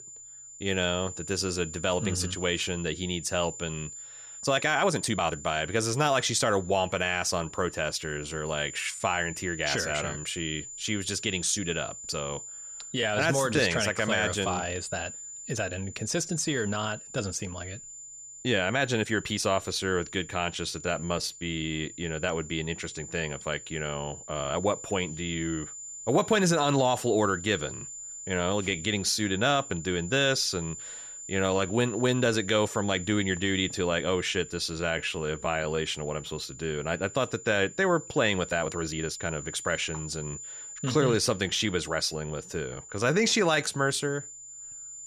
You know that this is a developing mm-hmm. situation that he needs help, and so like I, I wasn't too bothered by it because it's not like she started wamping ass on protesters or like firing tear gas sure, at sure. him. She she was just getting suited up. So yeah, it was that's more just trying like imagine is that. Is that an inconsistency or not? It Doesn't seem like it. Yeah, imagine if you're a peace officer with good conscience that that must be you know that would be an interesting thing of like you know uh, at what point do you at what point is an unlawful order given you know get getting suited up and doing this and you know like when when does it go from like doing your duty to like oh shit this is actually a violation of what I'm supposed to do and I, I thought that that they were playing with that with Rosita's kind of expressions and mm-hmm. clearly something she was wrestling with too because I think she likes Mercer.